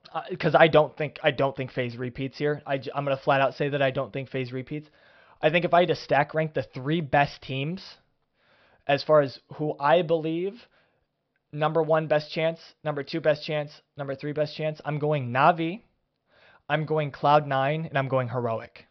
because uh, i don't think i don't think phase repeats here I, i'm going to flat out say that i don't think phase repeats i think if i had to stack rank the three best teams as far as who i believe number one best chance number two best chance number three best chance i'm going navi i'm going cloud nine and i'm going heroic